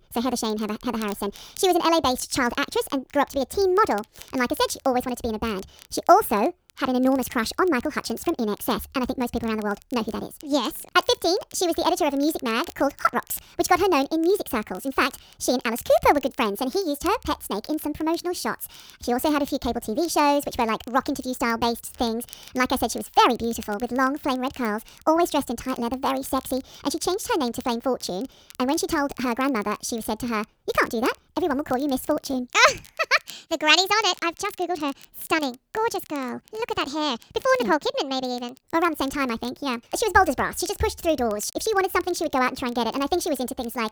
So, Heather Shane, Heather, Heather Harrison. She was an LA based child actress and grew up to be a teen model. And, like I said, she always wanted to be in a band. She also had an enormous crush on Michael Hutchins from In Excess. And I think most people around the world know who that is. Yes. At 15, she was the editor of a music mag called Hot Rocks, which got her known in music circles. In fact, she and Alice Cooper were good friends, and he used her pet snake in some promotional shots. She also had a few cable TV shows which were like rock interview style based things and like I said she was very beautiful with long flame red curls always dressed in tight leather very sexy and she changed her name to Flame Fortune and when she told her grandmother she said to her you can't do that everyone will call you Miss Fortune oh, The granny's on it I've just googled her stunning Gorgeous girl. Look at that hair. Before Nicole yeah. Kidman, maybe even. Well, around the same time, I think. Yeah. She was bold as brass. She just pushed through doors. If she wanted something, she would go out and try and get it. And I think she was into things